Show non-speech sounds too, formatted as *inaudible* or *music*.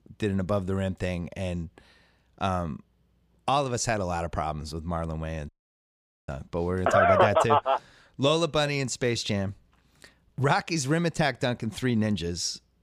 did an above-the-rim thing and um, all of us had a lot of problems with marlon Wayans dunk but we're going to talk about that too *laughs* lola bunny and space jam rocky's rim attack dunk and three ninjas